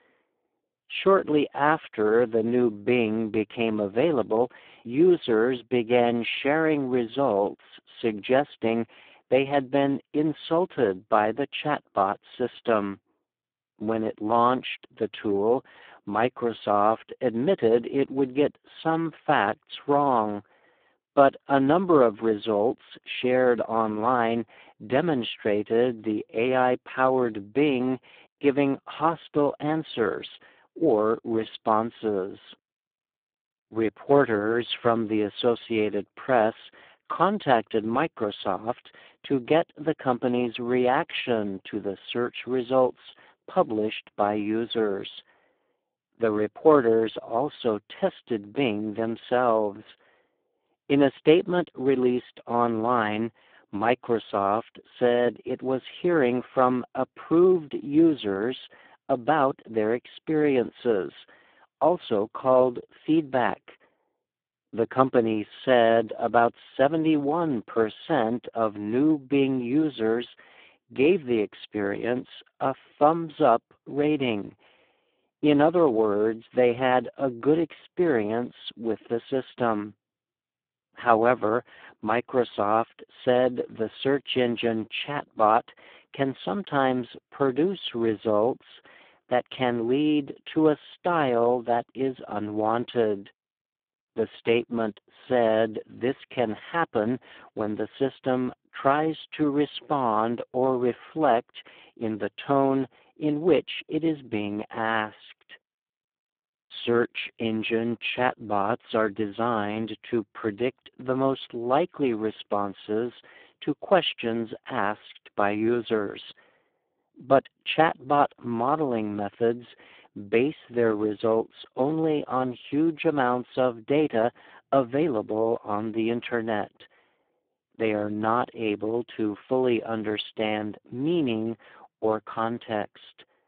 Shortly after the new Bing became available, users began sharing results suggesting they had been insulted by the chatbot system. When it launched the tool, Microsoft admitted it would get some facts wrong. But a number of results shared online demonstrated the AI-powered Bing giving hostile answers or responses. Reporters from the Associated Press contacted Microsoft to get the company's reaction to the search results published by users. The reporters also tested Bing themselves. In a statement released online, Microsoft said it was hearing from approved users About their experiences, also called feedback. The company said about 71% of new Bing users gave the experience a thumbs up rating. In other words, they had a good experience with the system. However, Microsoft said the search engine chatbot can sometimes produce results that can lead to a style that is unwanted. The statement said this can happen when the system tries to respond or reflect in the tone in which it is being asked. Search engine chatbots are designed to predict the most likely responses to questions asked by users. But chatbot modeling methods base their results only on huge amounts of data available on the Internet. They are not able to fully understand meaning or context.